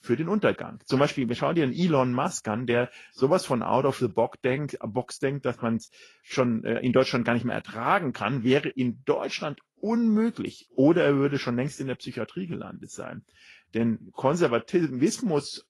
für den Untergang. Zum Beispiel, wir schauen dir einen Elon Musk an, der sowas von out of the box denkt, box denkt dass man es schon in Deutschland gar nicht mehr ertragen kann, wäre in Deutschland unmöglich oder er würde schon längst in der Psychiatrie gelandet sein. Denn Konservatismus